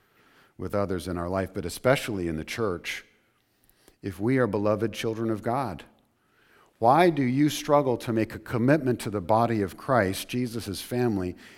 with others in our life, but especially in the church, if we are beloved children of God? Why do you struggle to make a commitment to the body of Christ, Jesus' family,